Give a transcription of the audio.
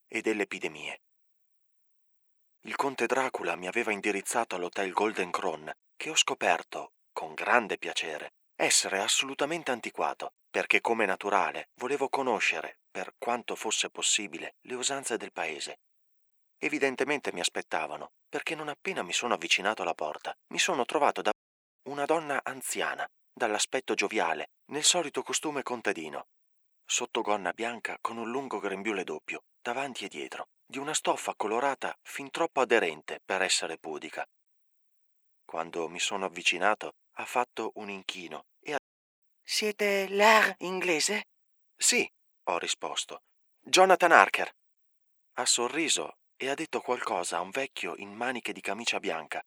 e delle epidemie. Il Conte Dracula mi aveva indirizzato all'hotel Golden Cron che ho scoperto, con grande piacere essere assolutamente antiquato, perché come naturale volevo conoscere, per quanto fosse possibile, le usanze del paese. Evidentemente mi aspettavano, perché non appena mi sono avvicinato alla porta, mi sono trovato davanti una donna anziana, dall'aspetto gioviale, nel solito costume contadino, sottogonna bianca con un lungo grembiule doppio, davanti e dietro, di una stoffa colorata fin troppo aderente per essere pudica. Quando mi sono avvicinato, ha fatto un inchino e ha Siete l'air inglese? Sì, ho risposto. Jonathan Harker. Ha sorriso e ha detto qualcosa a un vecchio in maniche di camicia bianca